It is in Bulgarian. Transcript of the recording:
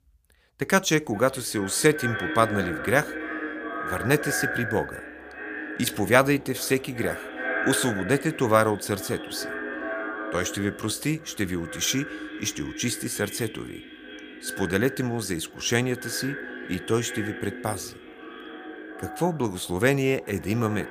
Така че, когато се усетим попаднали в грях, върнете се при Бога. Изповядайте всеки грях. Освободете товара от сърцето си. Той ще ви прости, ще ви утиши и ще очисти сърцето ви. Споделете Му за изкушенията си и Той ще ви предпази. Какво благословение е да имаме